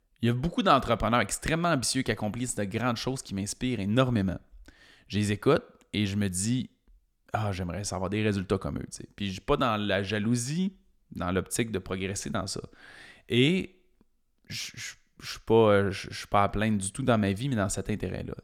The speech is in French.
il y a beaucoup d'entrepreneurs extrêmement ambitieux qui accomplissent de grandes choses qui m'inspirent énormément. Je les écoute et je me dis, ah, oh, j'aimerais savoir des résultats comme eux. Puis je ne suis pas dans la jalousie, dans l'optique de progresser dans ça. Et je ne je, suis je, je pas, je, je pas à plaindre du tout dans ma vie, mais dans cet intérêt-là.